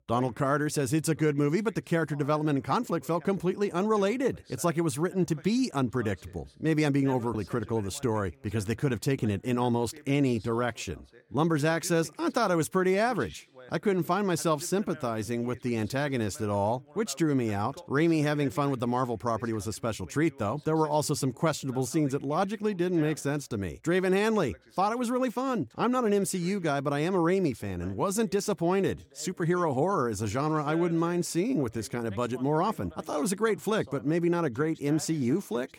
Donald Carter says, It's a good movie, but the character development and conflict felt completely unrelated. It's like it was written to be unpredictable. Maybe I'm being overly critical of. The story because they could have taken it in almost any direction. Lumberzak says, "I thought it was pretty average." I couldn't find myself sympathizing with the antagonist at all which drew me out Raimi having fun with the Marvel property was a special treat though there were also some questionable scenes that logically didn't make sense to me Draven Hanley thought it was really fun I'm not an MCU guy but I am a Raimi fan and wasn't disappointed superhero horror is a genre I wouldn't mind seeing with this kind of budget more often I thought it was a great flick but maybe not a great MCU flick